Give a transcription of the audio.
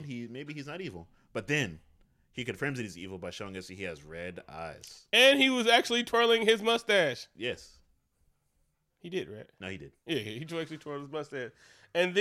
he maybe he's not evil. But then he confirms that he's evil by showing us he has red eyes, and he was actually twirling his mustache. Yes, he did, right? No, he did. Yeah, he actually twirled his mustache, and